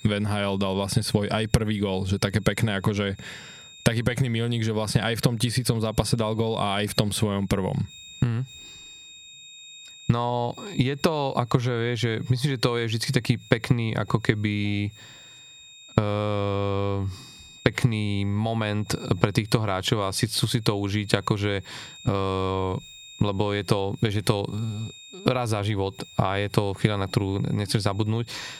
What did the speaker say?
Van Heil dal vlastne svoj aj prvý gól, že také pekné, akože taký pekný milník, že vlastne aj v tom tisícom zápase dal gól a aj v tom svojom prvom. Mm. No, je to akože, vieš, že myslím, že to je vždy taký pekný, ako keby uh pekný moment pre týchto hráčov a si, chcú si to užiť, akože e, lebo je to, vieš, je to raz za život a je to chvíľa, na ktorú nechceš zabudnúť